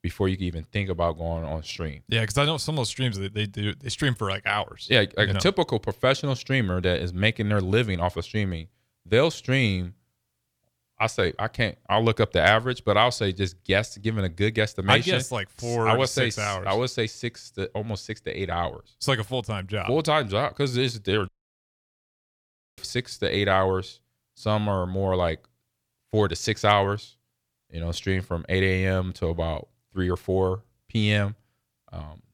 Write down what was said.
Before you can even think about going on stream, yeah, because I know some of those streams they they, do, they stream for like hours. Yeah, like a you know? typical professional streamer that is making their living off of streaming, they'll stream. I say I can't. I'll look up the average, but I'll say just guess, giving a good estimation. I guess like four, I to would six say, hours. I would say six to almost six to eight hours. It's like a full time job. Full time job because it's their six to eight hours. Some are more like four to six hours. You know, stream from eight a.m. to about. 3 or 4 p.m. Um,